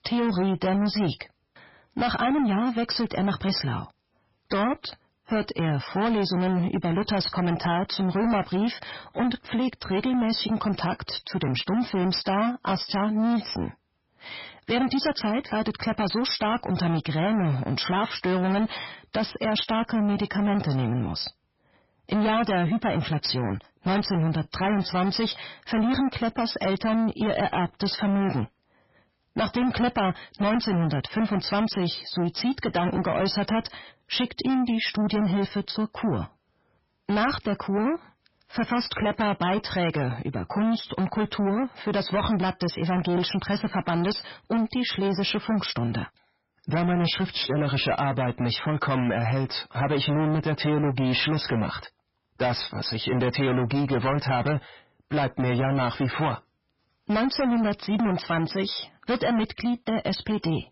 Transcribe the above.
Theorie der Musik. Nach einem Jahr wechselt er nach Breslau. Dort hört er Vorlesungen über Luthers Kommentar zum Römerbrief und pflegt regelmäßigen Kontakt zu dem Stummfilmstar Asta Nielsen. Während dieser Zeit leidet Klepper so stark unter Migräne und Schlafstörungen, dass er starke Medikamente nehmen muss. Im Jahr der Hyperinflation 1923 verlieren Kleppers Eltern ihr ererbtes Vermögen. Nachdem Klepper 1925 Suizidgedanken geäußert hat, Schickt ihn die Studienhilfe zur Kur. Nach der Kur verfasst Klepper Beiträge über Kunst und Kultur für das Wochenblatt des Evangelischen Presseverbandes und die Schlesische Funkstunde. Da meine schriftstellerische Arbeit mich vollkommen erhält, habe ich nun mit der Theologie Schluss gemacht. Das, was ich in der Theologie gewollt habe, bleibt mir ja nach wie vor. 1927 wird er Mitglied der SPD